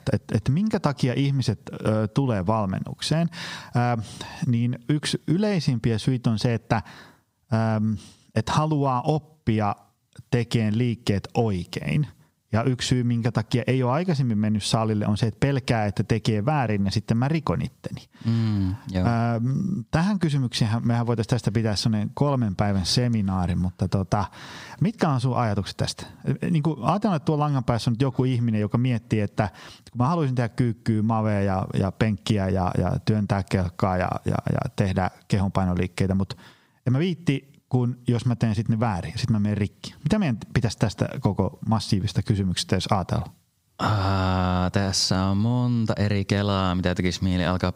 että, että minkä takia ihmiset äh, tulee valmennukseen, äh, niin yksi yleisimpiä syitä on se, että, äh, että haluaa oppia tekemään liikkeet oikein. Ja yksi syy, minkä takia ei ole aikaisemmin mennyt salille, on se, että pelkää, että tekee väärin ja sitten mä rikon itteni. Mm, joo. Tähän kysymykseen, mehän voitaisiin tästä pitää semmoinen kolmen päivän seminaari, mutta tota, mitkä on suu ajatukset tästä? Niinku että tuolla langan päässä on nyt joku ihminen, joka miettii, että mä haluaisin tehdä kyykkyä, mavea ja, ja penkkiä ja, ja työntää kelkaa ja, ja, ja tehdä kehonpainoliikkeitä, mutta en mä viittiin, kun jos mä teen sitten ne väärin, sitten mä menen rikki. Mitä meidän pitäisi tästä koko massiivista kysymyksistä jos ajatellaan? Ah, tässä on monta eri kelaa, mitä tekisi mieli alkaa